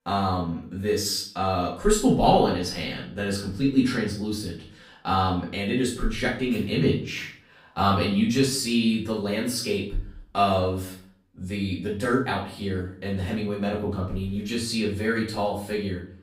um this uh crystal ball in his hand that is completely translucent. Um and it is projecting an image. Um and you just see the landscape of the the dirt out here in the Hemingway Medical Company, and you just see a very tall figure